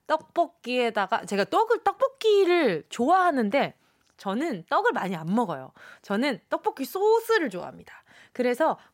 떡볶이에다가 제가 떡을, 떡볶이를 좋아하는데 저는 떡을 많이 안 먹어요. 저는 떡볶이 소스를 좋아합니다. 그래서